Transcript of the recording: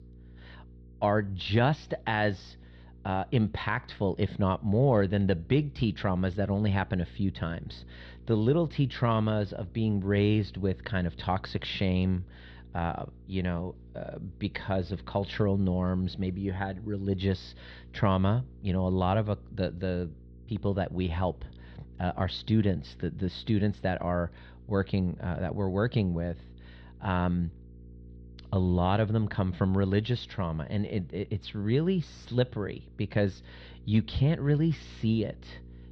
are just as uh, impactful, if not more, than the big t traumas that only happen a few times. The little t traumas of being raised with kind of toxic shame, uh, you know, uh, because of cultural norms. Maybe you had religious trauma. You know, a lot of uh, the the people that we help uh, our students the, the students that are working uh, that we're working with um, a lot of them come from religious trauma and it, it it's really slippery because you can't really see it